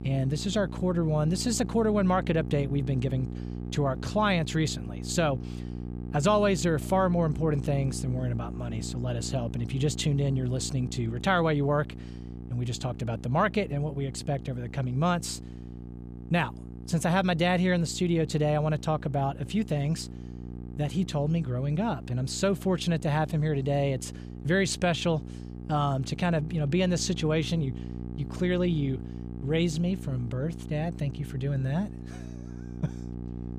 and this is our quarter one this is the quarter one market update we've been giving to our clients recently so as always there are far more important things than worrying about money so let us help and if you just tuned in you're listening to retire while you work and we just talked about the market and what we expect over the coming months now since i have my dad here in the studio today i want to talk about a few things that he told me growing up and i'm so fortunate to have him here today it's very special um, to kind of you know be in this situation you you clearly you Raised me from birth, Dad. Thank you for doing that.